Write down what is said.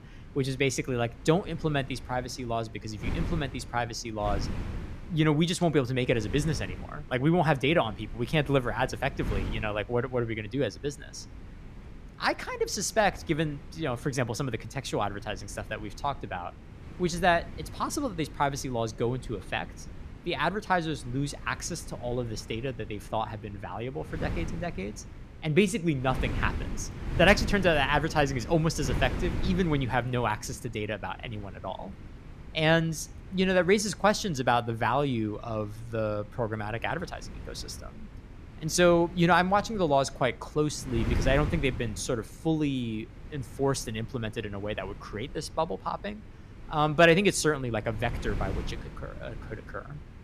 which is basically like, don't implement these privacy laws because if you implement these privacy laws, you know, we just won't be able to make it as a business anymore. Like we won't have data on people. We can't deliver ads effectively. You know, like what, what are we going to do as a business? I kind of suspect given, you know, for example, some of the contextual advertising stuff that we've talked about, which is that it's possible that these privacy laws go into effect. The advertisers lose access to all of this data that they've thought had been valuable for decades and decades. And basically nothing happens. That actually turns out that advertising is almost as effective, even when you have no access to data about anyone at all and you know that raises questions about the value of the programmatic advertising ecosystem and so you know i'm watching the laws quite closely because i don't think they've been sort of fully enforced and implemented in a way that would create this bubble popping um, but i think it's certainly like a vector by which it could occur, uh, could occur